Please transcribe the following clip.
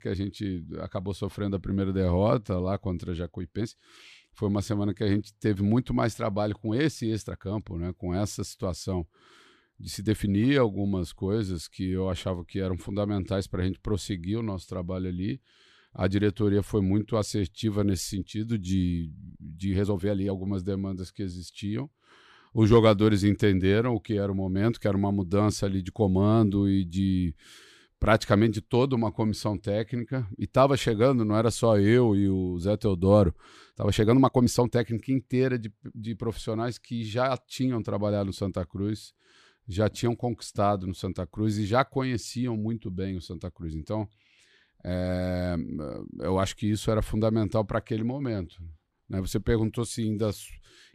que a gente acabou sofrendo a primeira derrota lá contra Jacuipense. Foi uma semana que a gente teve muito mais trabalho com esse extracampo, né? com essa situação de se definir algumas coisas que eu achava que eram fundamentais para a gente prosseguir o nosso trabalho ali. A diretoria foi muito assertiva nesse sentido de, de resolver ali algumas demandas que existiam. Os jogadores entenderam o que era o momento, que era uma mudança ali de comando e de praticamente toda uma comissão técnica, e estava chegando, não era só eu e o Zé Teodoro, estava chegando uma comissão técnica inteira de, de profissionais que já tinham trabalhado no Santa Cruz, já tinham conquistado no Santa Cruz e já conheciam muito bem o Santa Cruz. Então é, eu acho que isso era fundamental para aquele momento. Você perguntou se ainda,